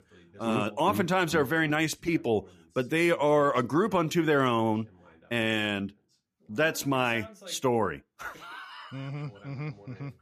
Uh, oftentimes, they're very nice people, but they are a group unto their own, and that's my story. mm-hmm,